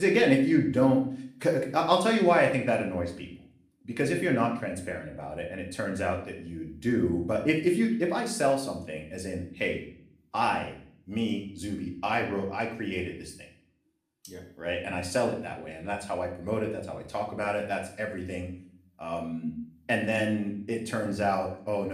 again, if you don't, c- I'll tell you why I think that annoys people, because yeah. if you're not transparent about it and it turns out that you do, but if, if you, if I sell something as in, Hey, I, me, Zuby, I wrote, I created this thing. Yeah. Right. And I sell it that way. And that's how I promote it. That's how I talk about it. That's everything. Um, And then it turns out, oh